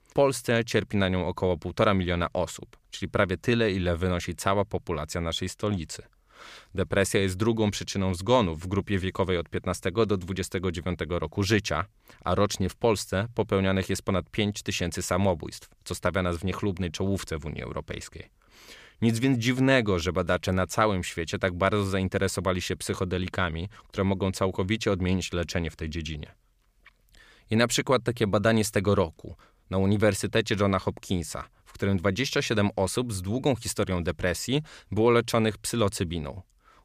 W Polsce cierpi na nią około 1,5 miliona osób, czyli prawie tyle, ile wynosi cała populacja naszej stolicy. Depresja jest drugą przyczyną zgonów w grupie wiekowej od 15 do 29 roku życia, a rocznie w Polsce popełnianych jest ponad 5 tysięcy samobójstw, co stawia nas w niechlubnej czołówce w Unii Europejskiej. Nic więc dziwnego, że badacze na całym świecie tak bardzo zainteresowali się psychodelikami, które mogą całkowicie odmienić leczenie w tej dziedzinie. I na przykład takie badanie z tego roku na Uniwersytecie Johna Hopkinsa, w którym 27 osób z długą historią depresji było leczonych psylocybiną.